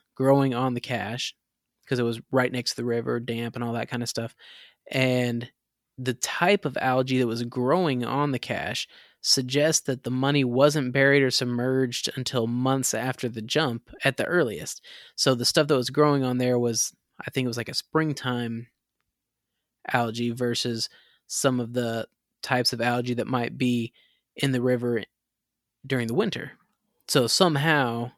growing on the cache because it was right next to the river, damp and all that kind of stuff. And the type of algae that was growing on the cache suggests that the money wasn't buried or submerged until months after the jump at the earliest. So the stuff that was growing on there was, I think it was like a springtime algae versus some of the, Types of algae that might be in the river during the winter. So, somehow,